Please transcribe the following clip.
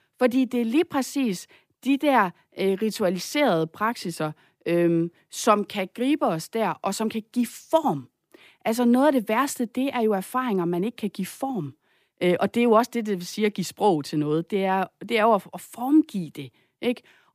Fordi det er lige præcis de der øh, ritualiserede praksiser, øh, som kan gribe os der, og som kan give form. Altså noget af det værste, det er jo erfaringer, man ikke kan give form. Øh, og det er jo også det, der siger, at give sprog til noget. Det er, det er jo at, at formgive det. Ikke?